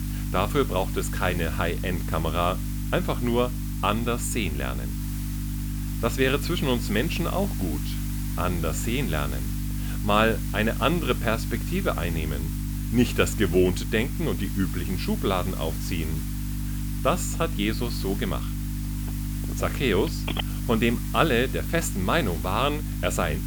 Dafür braucht es keine High-End-Kamera, einfach nur anders sehen lernen. Das wäre zwischen uns Menschen auch gut, anders sehen lernen, mal eine andere Perspektive einnehmen, nicht das gewohnte Denken und die üblichen Schubladen aufziehen. Das hat Jesus so gemacht. Zacchaeus, von dem alle der festen Meinung waren, er sei ein